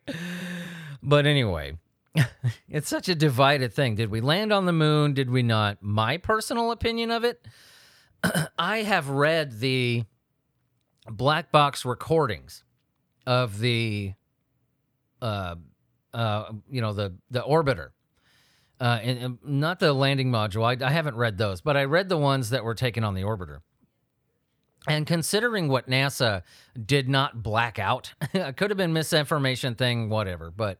but anyway it's such a divided thing did we land on the moon did we not my personal opinion of it i have read the black box recordings of the uh uh you know the the orbiter uh, and, and not the landing module I, I haven't read those but i read the ones that were taken on the orbiter and considering what nasa did not black out it could have been misinformation thing whatever but